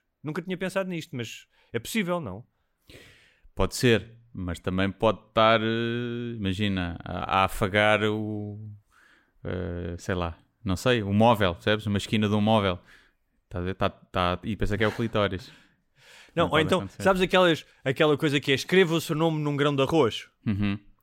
Nunca tinha pensado nisto, mas é possível, não? Pode ser, mas também pode estar, imagina, a, a afagar o. Uh, sei lá, não sei, o móvel, percebes? Uma esquina de um móvel. Tá, tá, tá, e pensar que é o clitóris. Não não, ou então, acontecer. sabes aquelas, aquela coisa que é escreva o seu nome num grão de arroz? Uhum.